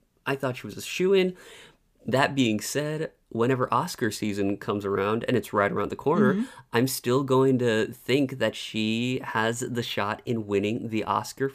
i thought she was a shoe in that being said whenever oscar season comes around and it's right around the corner mm-hmm. i'm still going to think that she has the shot in winning the oscar